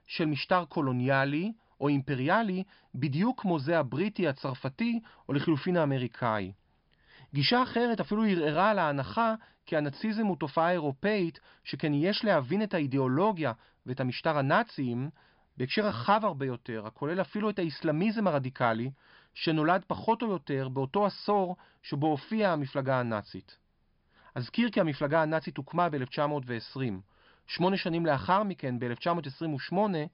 של משטר קולוניאלי או אימפריאלי, בדיוק כמו זה הבריטי, הצרפתי, או לחלופין האמריקאי. גישה אחרת אפילו ערערה על ההנחה כי הנאציזם הוא תופעה אירופאית, שכן יש להבין את האידיאולוגיה ואת המשטר הנאציים, בהקשר רחב הרבה יותר, הכולל אפילו את האיסלאמיזם הרדיקלי, שנולד פחות או יותר באותו עשור שבו הופיעה המפלגה הנאצית. אזכיר כי המפלגה הנאצית הוקמה ב-1920. שמונה שנים לאחר מכן, ב-1928,